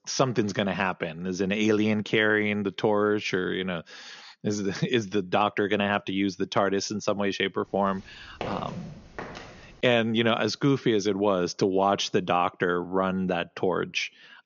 something's going to happen is an alien carrying the torch or you know is the, is the doctor going to have to use the TARDIS in some way shape or form um and you know as goofy as it was to watch the doctor run that torch